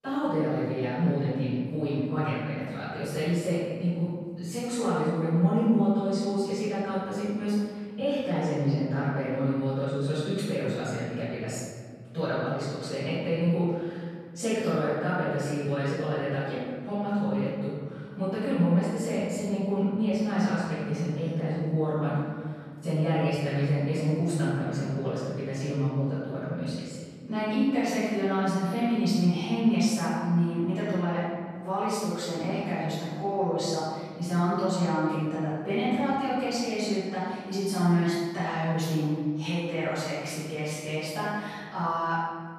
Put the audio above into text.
tauteja leviää muutenkin kuin vaginapenetraatiossa. Eli se niin kuin seksuaalisuuden monimuotoisuus ja sitä kautta sit myös ehkäisemisen tarpeen monimuotoisuus olisi yksi perusasia, mikä pitäisi tuoda valistukseen, ettei niin kuin sektoroida kapeata siivoa ja sitten oletetaan, että jep, hommat hoidettu. Mutta kyllä mun mielestä se, se niin mies naisaspektisen ehkäisyn kuorman sen järjestämisen ja sen kustantamisen puolesta pitäisi ilman muuta tuoda myös esiin. Näin intersektionaalisen feminismin hengessä, niin mitä tulee valistukseen ehkäisystä kouluissa, niin se on tosiaankin tätä penetraatiokeskeisyyttä, ja sitten se on myös täysin heteroseksikeskeistä.